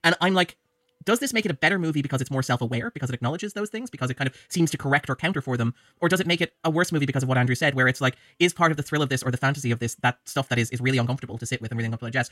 And I'm like does this make it a better movie because it's more self-aware because it acknowledges those things because it kind of seems to correct or counter for them or does it make it a worse movie because of what andrew said where it's like is part of the thrill of this or the fantasy of this that stuff that is is really uncomfortable to sit with and really uncomfortable to digest